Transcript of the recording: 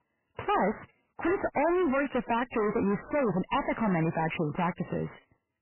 Plus, Quince only works with factories that use safe and ethical manufacturing practices.